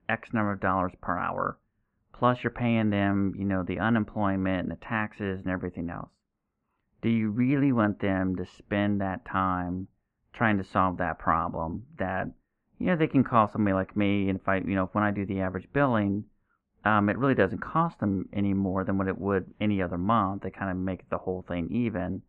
X number of dollars per hour, plus you're paying them, you know, the unemployment and the taxes and everything else, do you really want them to spend that time trying to solve that problem that, you know, they can call somebody like me and fight, you know, if when I do the average billing, um, it really doesn't cost them any more than what it would any other month. They kind of make the whole thing even,